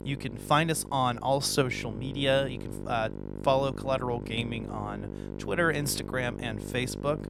you can find us on all social media. You can f- uh, follow Collateral Gaming on Twitter, Instagram, and Facebook.